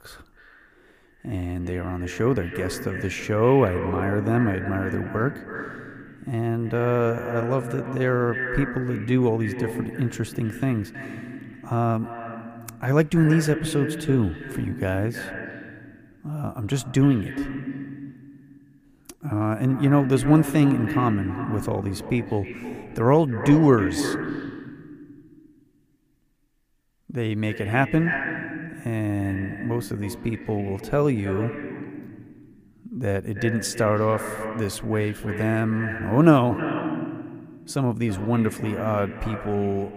And they are on the show, they're guests of the show. I admire them, I admire their work. And uh, I love that there are people that do all these different interesting things. Um, I like doing these episodes too for you guys. Uh, I'm just doing it. Uh, and you know, there's one thing in common with all these people. They're all doers, they make it happen. And most of these people will tell you. That it didn't start off this way for them. Oh no. Some of these wonderfully odd people